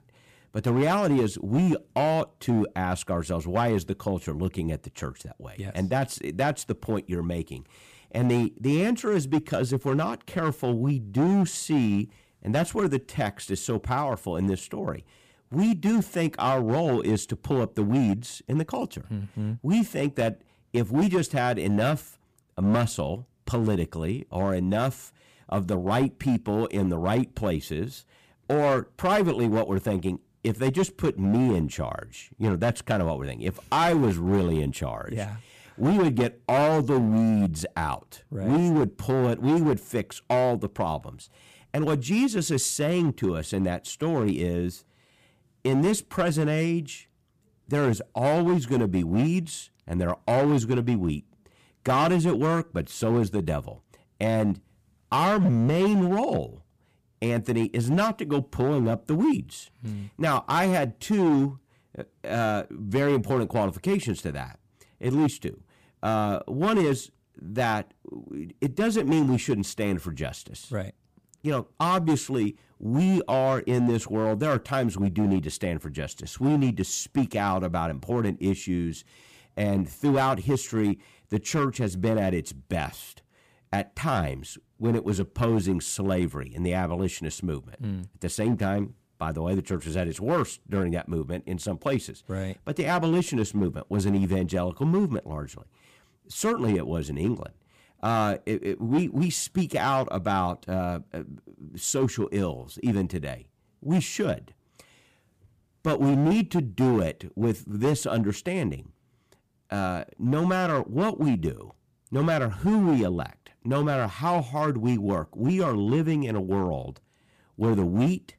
but the reality is we ought to ask ourselves why is the culture looking at the church that way yes. and that's that's the point you're making and the the answer is because if we're not careful we do see and that's where the text is so powerful in this story we do think our role is to pull up the weeds in the culture mm-hmm. we think that if we just had enough muscle politically or enough of the right people in the right places, or privately, what we're thinking, if they just put me in charge, you know, that's kind of what we're thinking. If I was really in charge, yeah. we would get all the weeds out. Right. We would pull it, we would fix all the problems. And what Jesus is saying to us in that story is in this present age, there is always going to be weeds and they're always going to be wheat. god is at work, but so is the devil. and our main role, anthony, is not to go pulling up the weeds. Mm. now, i had two uh, very important qualifications to that. at least two. Uh, one is that it doesn't mean we shouldn't stand for justice. right? you know, obviously, we are in this world. there are times we do need to stand for justice. we need to speak out about important issues. And throughout history, the church has been at its best at times when it was opposing slavery in the abolitionist movement. Mm. At the same time, by the way, the church was at its worst during that movement in some places. Right. But the abolitionist movement was an evangelical movement, largely. Certainly, it was in England. Uh, it, it, we, we speak out about uh, social ills even today. We should, but we need to do it with this understanding. Uh, no matter what we do no matter who we elect no matter how hard we work we are living in a world where the wheat